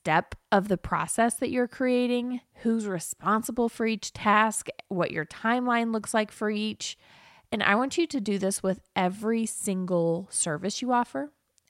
of the process that you're creating, who's responsible for each task, what your timeline looks like for each. And I want you to do this with every single service you offer,